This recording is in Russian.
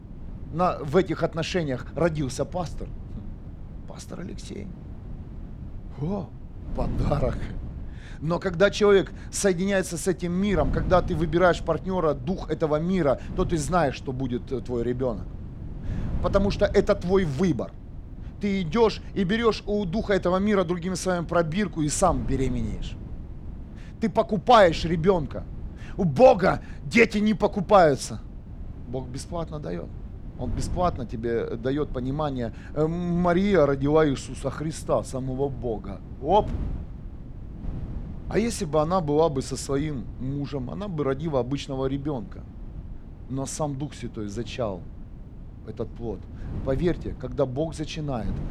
На, в этих отношениях родился пастор. Пастор Алексей. О, подарок! Но когда человек соединяется с этим миром, когда ты выбираешь партнера, дух этого мира, то ты знаешь, что будет твой ребенок. Потому что это твой выбор. Ты идешь и берешь у духа этого мира другими своими пробирку и сам беременеешь. Ты покупаешь ребенка. У Бога дети не покупаются. Бог бесплатно дает. Он бесплатно тебе дает понимание. Мария родила Иисуса Христа, самого Бога. Оп, а если бы она была бы со своим мужем, она бы родила обычного ребенка, но сам Дух Святой зачал этот плод. Поверьте, когда Бог зачинает,